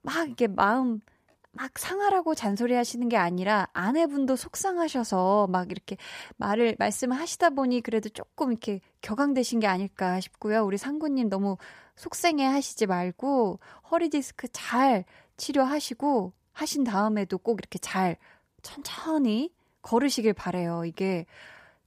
막 이렇게 마음 막 상하라고 잔소리하시는 게 아니라 아내분도 속상하셔서 막 이렇게 말을 말씀하시다 보니 그래도 조금 이렇게 격앙되신 게 아닐까 싶고요. 우리 상구님 너무 속생해 하시지 말고 허리 디스크 잘 치료하시고 하신 다음에도 꼭 이렇게 잘 천천히 걸으시길 바래요. 이게.